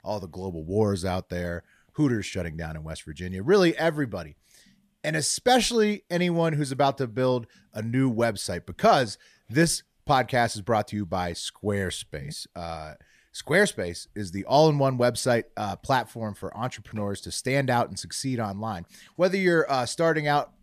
all the global wars out there, Hooters shutting down in West Virginia, really everybody, and especially anyone who's about to build a new website because this. Podcast is brought to you by Squarespace. Uh, Squarespace is the all in one website uh, platform for entrepreneurs to stand out and succeed online. Whether you're uh, starting out,